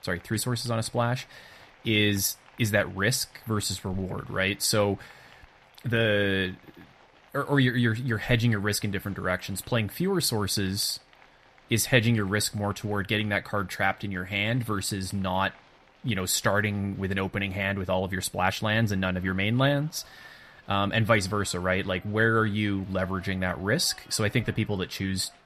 sorry three sources on a splash is is that risk versus reward right so the or, or you're, you're you're hedging your risk in different directions playing fewer sources is hedging your risk more toward getting that card trapped in your hand versus not you know starting with an opening hand with all of your splash lands and none of your main lands um, and vice versa right like where are you leveraging that risk so i think the people that choose